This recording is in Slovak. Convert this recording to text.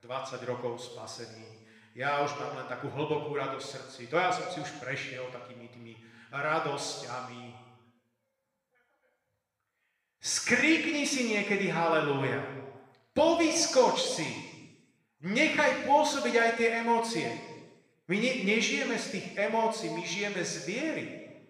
20 rokov spasený, ja už mám len takú hlbokú radosť v srdci, to ja som si už prešiel takými tými radosťami. Skríkni si niekedy, haleluja, povyskoč si, nechaj pôsobiť aj tie emócie. My nežijeme z tých emócií, my žijeme z viery,